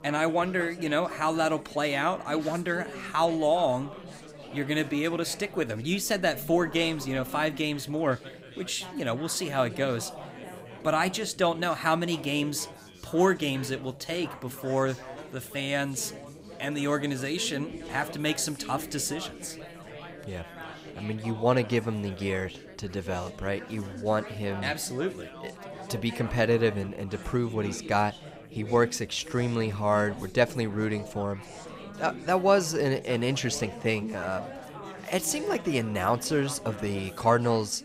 and i wonder you know how that'll play out i wonder how long you're gonna be able to stick with him you said that four games you know five games more which you know we'll see how it goes but i just don't know how many games poor games it will take before the fans and the organization have to make some tough decisions yeah i mean you want to give him the gear to develop right you want him absolutely to be competitive and, and to prove what he's got he works extremely hard we're definitely rooting for him that, that was an, an interesting thing uh, it seemed like the announcers of the cardinals